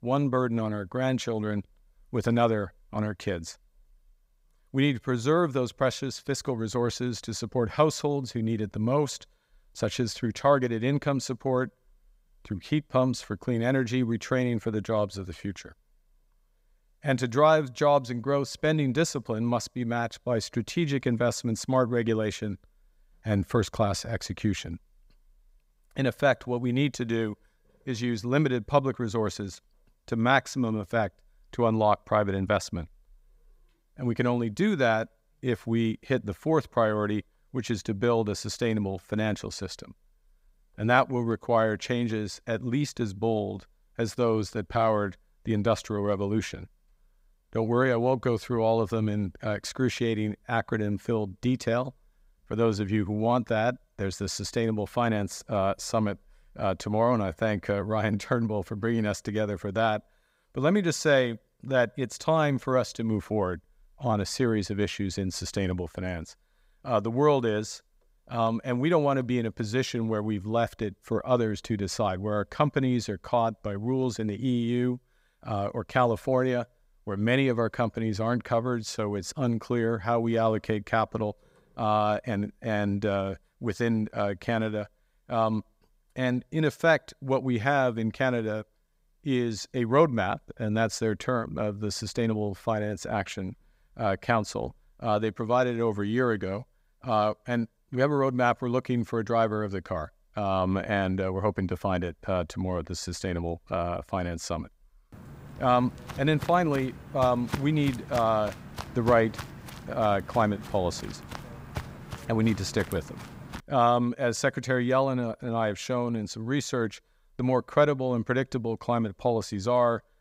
one burden on our grandchildren with another on our kids. We need to preserve those precious fiscal resources to support households who need it the most, such as through targeted income support, through heat pumps for clean energy, retraining for the jobs of the future. And to drive jobs and growth, spending discipline must be matched by strategic investment, smart regulation, and first class execution. In effect, what we need to do is use limited public resources to maximum effect to unlock private investment. And we can only do that if we hit the fourth priority, which is to build a sustainable financial system. And that will require changes at least as bold as those that powered the Industrial Revolution. Don't worry, I won't go through all of them in uh, excruciating acronym filled detail. For those of you who want that, there's the Sustainable Finance uh, Summit uh, tomorrow, and I thank uh, Ryan Turnbull for bringing us together for that. But let me just say that it's time for us to move forward on a series of issues in sustainable finance. Uh, the world is, um, and we don't want to be in a position where we've left it for others to decide, where our companies are caught by rules in the EU uh, or California. Where many of our companies aren't covered, so it's unclear how we allocate capital, uh, and and uh, within uh, Canada, um, and in effect, what we have in Canada is a roadmap, and that's their term of uh, the Sustainable Finance Action uh, Council. Uh, they provided it over a year ago, uh, and we have a roadmap. We're looking for a driver of the car, um, and uh, we're hoping to find it uh, tomorrow at the Sustainable uh, Finance Summit. Um, and then finally, um, we need uh, the right uh, climate policies, and we need to stick with them. Um, as Secretary Yellen and I have shown in some research, the more credible and predictable climate policies are,